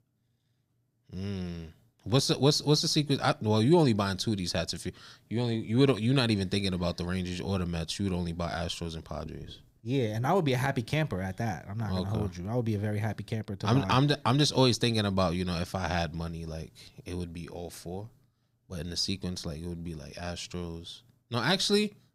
What's the, what's what's the sequence? I, well, you are only buying two of these hats. If you, you only you would you're not even thinking about the Rangers or the Mets. You would only buy Astros and Padres. Yeah, and I would be a happy camper at that. I'm not okay. gonna hold you. I would be a very happy camper. To I'm I'm, d- I'm just always thinking about you know if I had money, like it would be all four. But in the sequence, like it would be like Astros. No, actually,